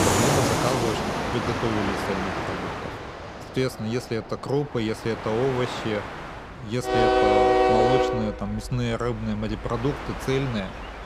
либо заказывать, чтобы тебе готовили из цельных продуктов. Соответственно, если это крупы, если это овощи, если это молочные, там, мясные, рыбные, морепродукты, цельные,